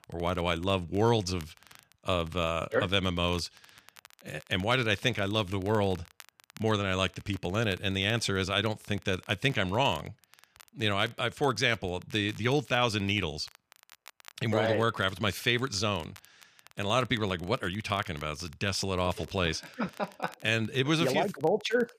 or why do i love worlds of of uh, sure. of mmos and why did i think i love the world more than i like the people in it and the answer is i don't think that i think i'm wrong you know i, I for example the the old thousand needles in right. world of warcraft it's my favorite zone and a lot of people are like what are you talking about it's a desolate awful place and it was a you few- like vulture